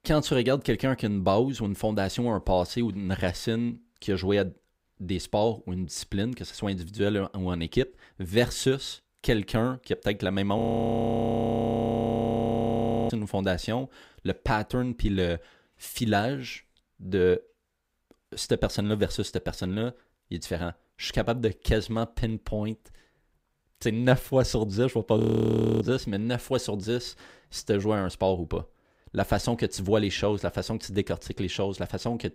Quand tu regardes quelqu'un qui a une base ou une fondation ou un passé ou une racine qui a joué à des sports ou une discipline, que ce soit individuel ou en, ou en équipe, versus quelqu'un qui a peut-être la même âge racines ou fondations, le pattern puis le filage de cette personne-là versus cette personne-là, il est différent. Je suis capable de quasiment pinpoint, tu sais, 9 fois sur dix, je ne vais pas 10, mais neuf fois sur 10 si tu as joué à un sport ou pas. La façon que tu vois les choses, la façon que tu décortiques les choses, la façon que